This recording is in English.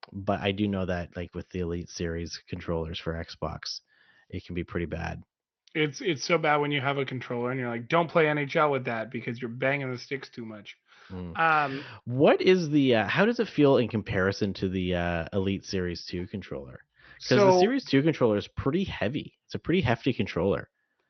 but I do know that like with the Elite Series controllers for Xbox, it can be pretty bad it's it's so bad when you have a controller and you're like don't play nhl with that because you're banging the sticks too much mm. um, what is the uh, how does it feel in comparison to the uh, elite series 2 controller because so, the series 2 controller is pretty heavy it's a pretty hefty controller